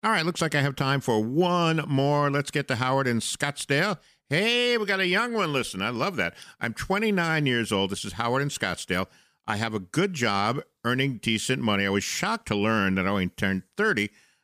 All right, looks like I have time for one more. Let's get to Howard in Scottsdale. Hey, we got a young one. Listen, I love that. I'm 29 years old. This is Howard in Scottsdale. I have a good job earning decent money. I was shocked to learn that I only turned 30.